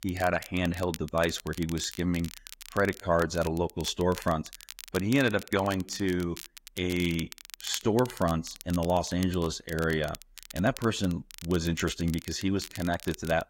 He had a handheld device where he was skimming credit cards at a local storefront, but he ended up going to a storefront in the Los Angeles area, and that person. Was interesting because he was connected to that